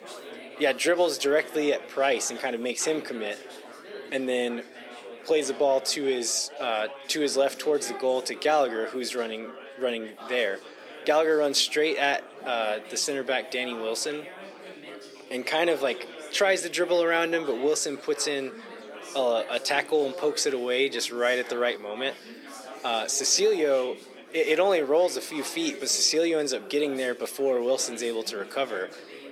Yeah, dribbles directly at Price and kind of makes him commit, and then. Plays the ball to his, uh, to his left towards the goal to Gallagher, who's running running there. Gallagher runs straight at uh, the center back Danny Wilson, and kind of like tries to dribble around him, but Wilson puts in a, a tackle and pokes it away just right at the right moment. Uh, Cecilio it, it only rolls a few feet, but Cecilio ends up getting there before Wilson's able to recover